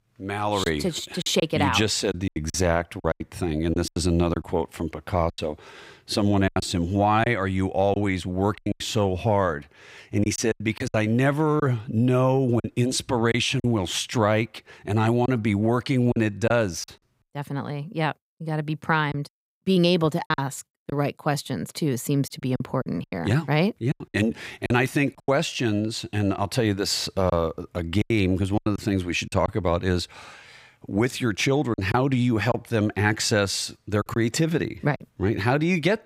mallory to, to shake it you out. you just said the exact right thing and this is another quote from picasso someone asked him why are you always working so hard and he said because i never know when inspiration will strike and i want to be working when it does. definitely yeah you gotta be primed being able to ask. The right questions, too, seems to be important here, yeah, right? Yeah. And, and I think questions, and I'll tell you this uh, a game, because one of the things we should talk about is with your children, how do you help them access their creativity? Right. Right. How do you get